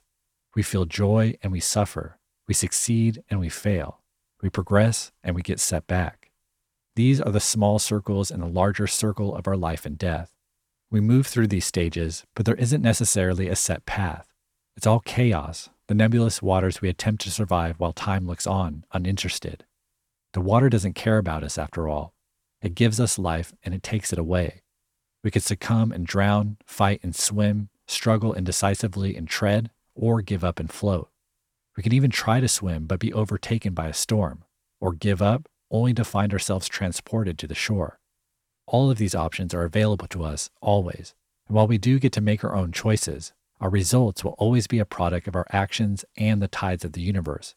We feel joy and we suffer. We succeed and we fail. We progress and we get set back. These are the small circles in the larger circle of our life and death. We move through these stages, but there isn't necessarily a set path. It's all chaos, the nebulous waters we attempt to survive while time looks on, uninterested. The water doesn't care about us, after all. It gives us life and it takes it away. We could succumb and drown, fight and swim, struggle indecisively and tread, or give up and float. We can even try to swim but be overtaken by a storm, or give up only to find ourselves transported to the shore. All of these options are available to us always. And while we do get to make our own choices, our results will always be a product of our actions and the tides of the universe.